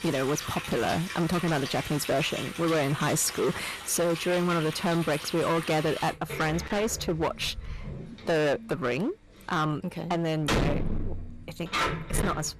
You know, was popular. I'm talking about the Japanese version. We were in high school, so during one of the term breaks, we all gathered at a friend's place to watch the the ring. Um, okay. and then you know, I think it's not a